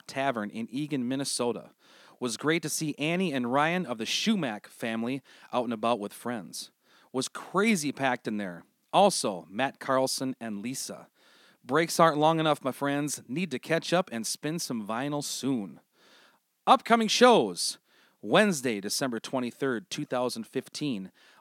Tavern in Egan, Minnesota. Was great to see Annie and Ryan of the Schumach family out and about with friends. Was crazy packed in there. Also, Matt Carlson and Lisa. Breaks aren't long enough, my friends. Need to catch up and spin some vinyl soon. Upcoming shows Wednesday, December 23rd, 2015.